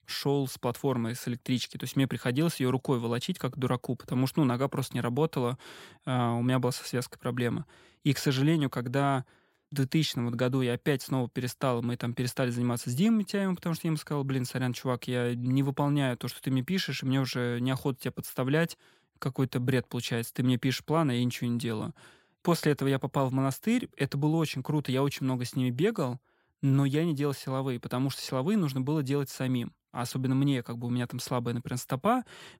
шел с платформы, с электрички. То есть мне приходилось ее рукой волочить, как дураку, потому что ну, нога просто не работала, у меня была со связкой проблема. И, к сожалению, когда в 2000 вот году я опять снова перестал, мы там перестали заниматься с Димой тями, потому что я ему сказал, блин, сорян, чувак, я не выполняю то, что ты мне пишешь, и мне уже неохота тебя подставлять, какой-то бред получается, ты мне пишешь планы, а я ничего не делаю. После этого я попал в монастырь, это было очень круто, я очень много с ними бегал, но я не делал силовые, потому что силовые нужно было делать самим особенно мне, как бы у меня там слабая, например, стопа,